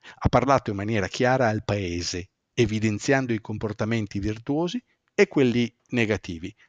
Ha parlato in maniera chiara al paese, evidenziando i comportamenti virtuosi e quelli negativi,